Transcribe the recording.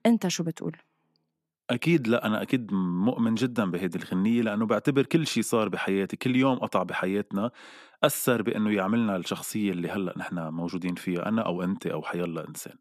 أنت شو بتقول؟ أكيد لا أنا أكيد مؤمن جداً بهذه الغنية لأنه بعتبر كل شي صار بحياتي كل يوم قطع بحياتنا أثر بأنه يعملنا الشخصية اللي هلأ نحن موجودين فيها أنا أو أنت أو حيالله إنسان